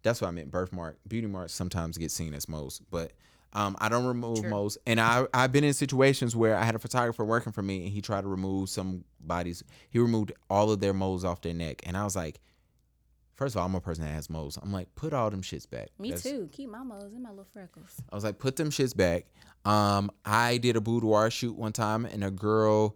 that's what i meant birthmark beauty marks sometimes get seen as most but um, I don't remove moles, And I, I've i been in situations where I had a photographer working for me and he tried to remove some bodies. He removed all of their moles off their neck. And I was like, first of all, I'm a person that has moles. I'm like, put all them shits back. Me That's, too. Keep my moles and my little freckles. I was like, put them shits back. Um, I did a boudoir shoot one time and a girl